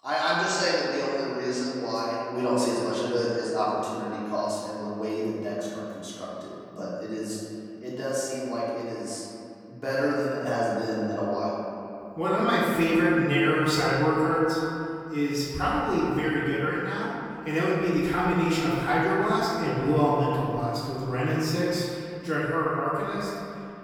I, I'm just saying that the only reason why we don't see as much of it is opportunity cost and the way that decks are constructed. But it is—it does seem like it is better than it has been in a while. One of my favorite narrow sideboard cards is probably very good right now. And it would be the combination of Hydroblast and Blue Elemental Blast with Renin 6, Dreadheart Arcanist,